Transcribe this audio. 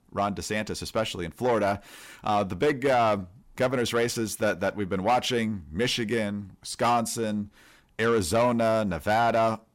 ron desantis especially in florida uh, the big uh, governor's races that, that we've been watching michigan wisconsin arizona nevada